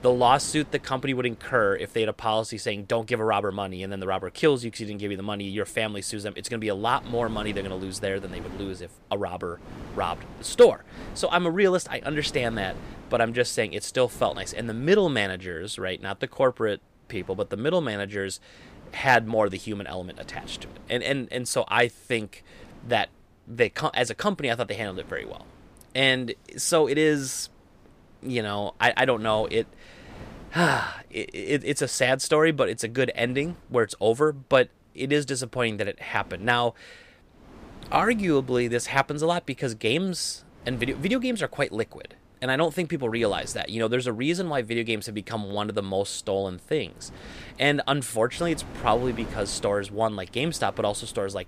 The lawsuit the company would incur if they had a policy saying don't give a robber money, and then the robber kills you because he didn't give you the money, your family sues them. It's going to be a lot more money they're going to lose there than they would lose if a robber robbed the store. So I'm a realist. I understand that, but I'm just saying it still felt nice. And the middle managers, right? Not the corporate people, but the middle managers, had more of the human element attached to it. And and and so I think that they as a company, I thought they handled it very well. And so it is. You know i, I don't know it, it it's a sad story, but it's a good ending where it's over, but it is disappointing that it happened now, arguably this happens a lot because games and video video games are quite liquid. And I don't think people realize that. You know, there's a reason why video games have become one of the most stolen things. And unfortunately, it's probably because stores one like GameStop, but also stores